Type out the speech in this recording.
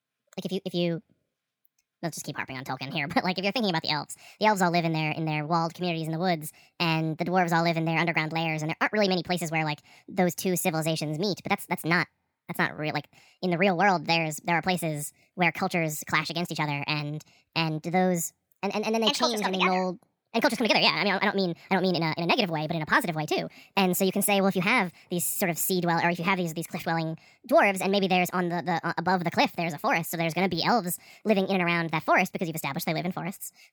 like if you if you let's just keep harping on Tolkien here, but like if you're thinking about the elves, the elves all live in their in their walled communities in the woods, and the dwarves all live in their underground lairs, and there aren't really many places where like those two civilizations meet. But that's that's not that's not real like in the real world there's there are places where cultures clash against each other and and those and and and then they and change cultures come and together. they mold and cultures come together yeah i mean i don't mean i don't mean in a in a negative way but in a positive way too and so you can say well if you have these sort of sea dwell or if you have these these cliff dwelling Dwarves and maybe there's on the the uh, above the cliff there's a forest so there's gonna be elves living in and around that forest because you've established they live in forests